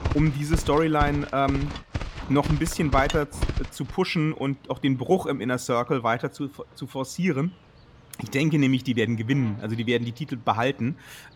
um diese Storyline ähm, noch ein bisschen weiter zu pushen und auch den Bruch im Inner Circle weiter zu, zu forcieren. Ich denke nämlich, die werden gewinnen. Also die werden die Titel behalten.